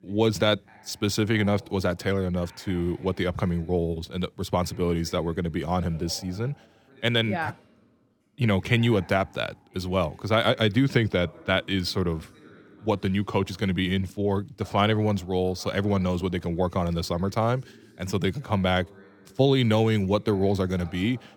was that specific enough, was that tailored enough to what the upcoming roles and the responsibilities that were going to be on him this season? And then, yeah. you know, can you adapt that as well? Because I, I I do think that that is sort of. What the new coach is going to be in for? Define everyone's role so everyone knows what they can work on in the summertime, and so they can come back fully knowing what their roles are going to be